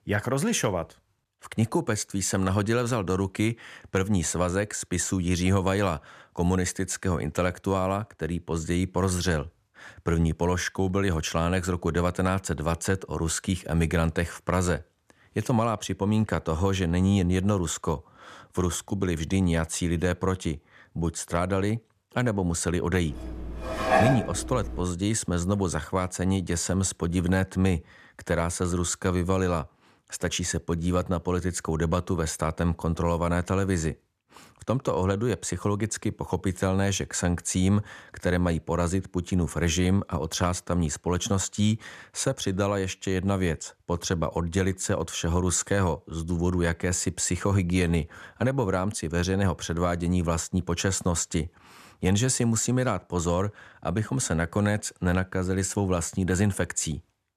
Jak rozlišovat? V knihu Peství jsem nahodile vzal do ruky první svazek spisu Jiřího Vajla, komunistického intelektuála, který později porozřel První položkou byl jeho článek z roku 1920 o ruských emigrantech v Praze. Je to malá připomínka toho, že není jen jedno Rusko. V Rusku byli vždy nějací lidé proti, buď strádali, anebo museli odejít. Nyní, o sto let později, jsme znovu zachváceni děsem z podivné tmy, která se z Ruska vyvalila. Stačí se podívat na politickou debatu ve státem kontrolované televizi. V tomto ohledu je psychologicky pochopitelné, že k sankcím, které mají porazit Putinův režim a otřást tamní společností, se přidala ještě jedna věc – potřeba oddělit se od všeho ruského z důvodu jakési psychohygieny anebo v rámci veřejného předvádění vlastní počestnosti. Jenže si musíme dát pozor, abychom se nakonec nenakazili svou vlastní dezinfekcí.